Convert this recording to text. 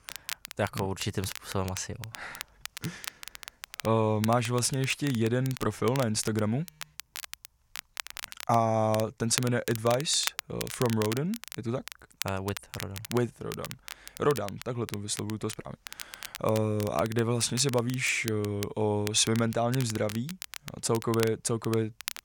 Tako určitým způsobem asi. Jo. uh, máš vlastně ještě jeden profil na Instagramu a ten se jmenuje advice uh, from Rodan. Je to tak? Uh, with Rodan. With Rodan. Rodan, takhle to vyslovuju to správně. Uh, a kde vlastně se bavíš uh, o svém mentálním zdraví, a celkově celkově